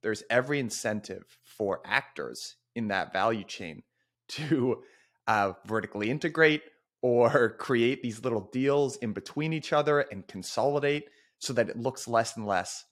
there's every incentive for actors in that value chain to uh, vertically integrate or create these little deals in between each other and consolidate so that it looks less and less